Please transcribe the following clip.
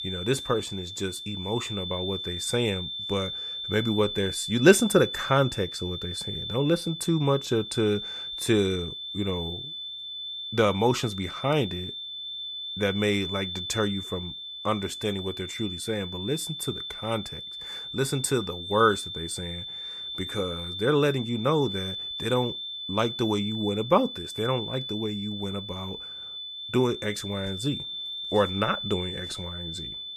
you know this person is just emotional about what they're saying but maybe what they're you listen to the context of what they're saying don't listen too much to to you know the emotions behind it that may like deter you from understanding what they're truly saying but listen to the context listen to the words that they're saying because they're letting you know that they don't like the way you went about this they don't like the way you went about doing x y and z or not doing X, Y, and Z.